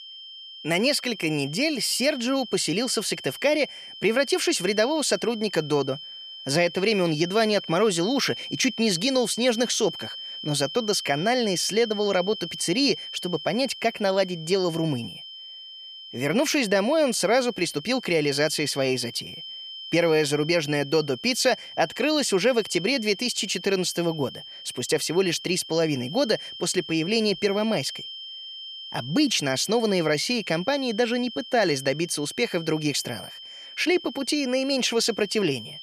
На несколько недель Серджио поселился в Сыктывкаре, превратившись в рядового сотрудника Додо. За это время он едва не отморозил уши и чуть не сгинул в снежных сопках, но зато досконально исследовал работу пиццерии, чтобы понять, как наладить дело в Румынии. Вернувшись домой, он сразу приступил к реализации своей затеи. Первая зарубежная «Додо Пицца» открылась уже в октябре 2014 года, спустя всего лишь три с половиной года после появления Первомайской. Обычно основанные в России компании даже не пытались добиться успеха в других странах. Шли по пути наименьшего сопротивления.